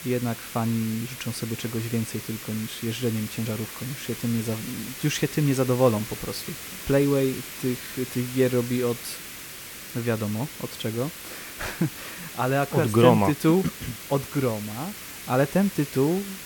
Jednak fani życzą sobie czegoś więcej tylko niż jeżdżeniem ciężarówką. Już się tym nie, za, się tym nie zadowolą po prostu. Playway tych, tych gier robi od wiadomo od czego, ale akurat od groma. ten tytuł od groma, ale ten tytuł